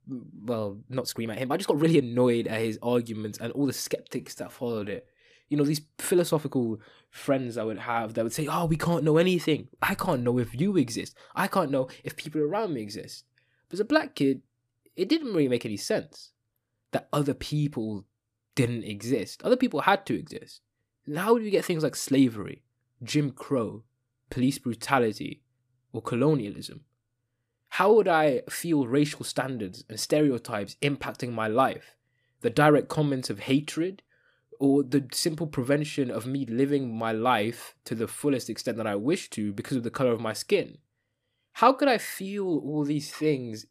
Well, not scream at him, but I just got really annoyed at his arguments and all the skeptics that followed it. You know these philosophical friends I would have that would say, "Oh, we can't know anything. I can't know if you exist. I can't know if people around me exist." But as a black kid, it didn't really make any sense that other people didn't exist. Other people had to exist. And how would we get things like slavery, Jim Crow, police brutality, or colonialism? How would I feel racial standards and stereotypes impacting my life? The direct comments of hatred, or the simple prevention of me living my life to the fullest extent that I wish to because of the colour of my skin? How could I feel all these things